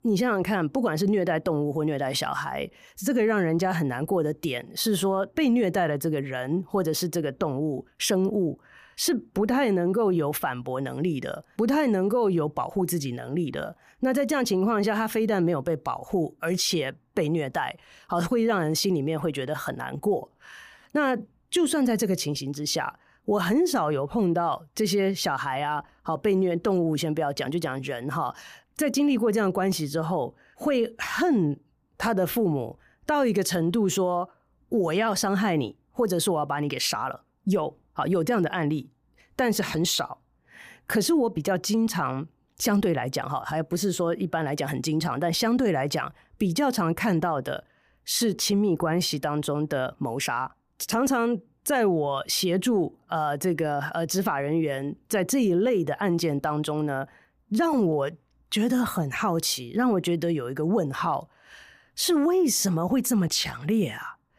你想想看，不管是虐待动物或虐待小孩，这个让人家很难过的点是说，被虐待的这个人或者是这个动物生物是不太能够有反驳能力的，不太能够有保护自己能力的。那在这样情况下，他非但没有被保护，而且被虐待，好会让人心里面会觉得很难过。那就算在这个情形之下，我很少有碰到这些小孩啊，好被虐动物先不要讲，就讲人哈。在经历过这样的关系之后，会恨他的父母到一个程度说，说我要伤害你，或者是我要把你给杀了。有啊，有这样的案例，但是很少。可是我比较经常，相对来讲，哈，还不是说一般来讲很经常，但相对来讲比较常看到的是亲密关系当中的谋杀。常常在我协助呃这个呃执法人员在这一类的案件当中呢，让我。觉得很好奇，让我觉得有一个问号，是为什么会这么强烈啊